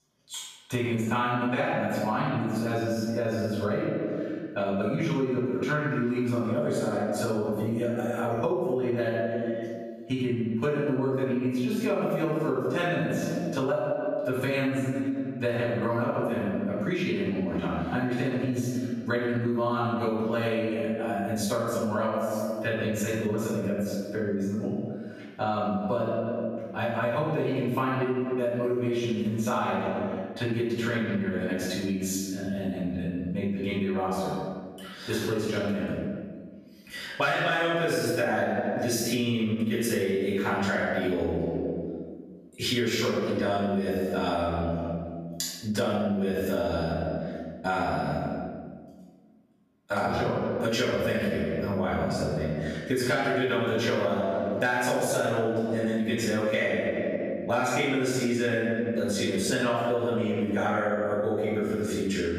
taking his time with that, and that's fine. It's as is as is his right. Uh, but usually the paternity leave is on the other side. So if he, I would hopefully that he can put in the work that he needs to just get on the field for ten minutes to let the fans. That have grown up with him appreciate him one more time. I understand that he's ready to move on and go play uh, and start somewhere else. Ted thinks St. Louis. I think that's very reasonable. Um, but I, I hope that he can find it that motivation inside to get to training here in the next two weeks and and, and make the game day roster. Displace John Kempin. My my hope is is that this team gets a a contract deal here shortly done with. Um, Done with uh uh, uh Ochoa. Ochoa. thank you. I don't know why I mm-hmm. lost that name. Gets a contract done with Ochoa, that's all settled, and then you can say, Okay, last game of the season, let's you know, send off Bill Hamid. We've got our our goalkeeper for the future.